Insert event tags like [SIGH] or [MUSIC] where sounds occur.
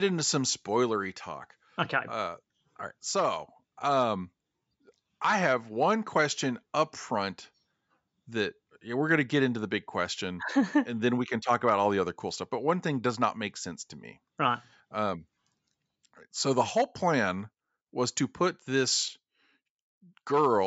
into some spoilery talk. Okay. Uh, all right. So um, I have one question up front that yeah, we're going to get into the big question [LAUGHS] and then we can talk about all the other cool stuff. But one thing does not make sense to me. Uh-huh. Um, right. So the whole plan was to put this